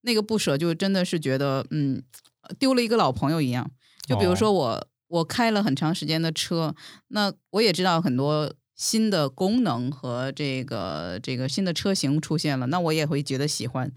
那个不舍就真的是觉得嗯，丢了一个老朋友一样。就比如说我，哦、我开了很长时间的车，那我也知道很多。新的功能和这个这个新的车型出现了，那我也会觉得喜欢